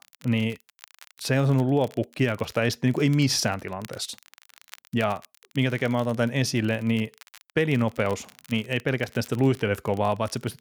niin se on sanonut luopua kiekosta, ei sitten, niin kuin, ei missään tilanteessa. Ja minkä takia mä otan tämän esille, niin pelinopeus, niin ei pelkästään sitten luistelet kovaa, vaan että sä